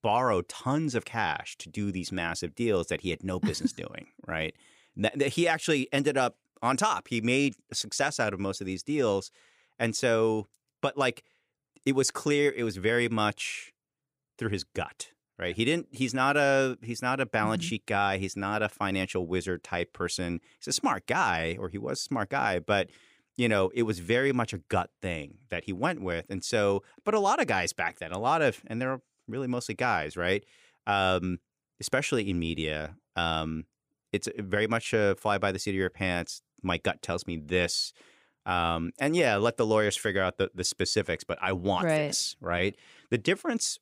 borrow tons of cash to do these massive deals that he had no business doing, right? That, that he actually ended up on top. He made success out of most of these deals. and so, but, like, it was clear it was very much through his gut, right? He didn't he's not a he's not a balance mm-hmm. sheet guy. He's not a financial wizard type person. He's a smart guy or he was a smart guy. but you know it was very much a gut thing that he went with and so but a lot of guys back then a lot of and they're really mostly guys right um especially in media um it's very much a fly by the seat of your pants my gut tells me this um and yeah let the lawyers figure out the, the specifics but i want right. this right the difference